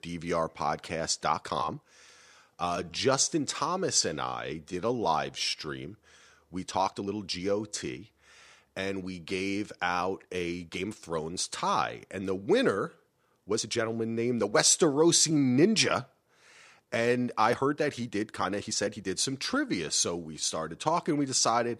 dvrpodcast.com, uh, Justin Thomas and I did a live stream. We talked a little GOT and we gave out a Game of Thrones tie. And the winner was a gentleman named the Westerosi Ninja and i heard that he did kind of he said he did some trivia so we started talking we decided